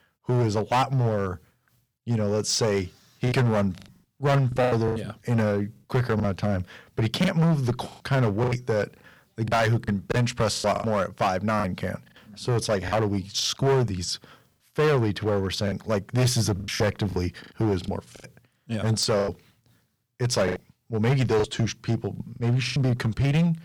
who is a lot more, you know, let's say he can run run farther yeah. in a quicker amount of time but he can't move the kind of weight that the guy who can bench press a lot more at 5 nine can so it's like how do we score these fairly to where we're saying like this is objectively who is more fit yeah. and so it's like well maybe those two sh- people maybe shouldn't be competing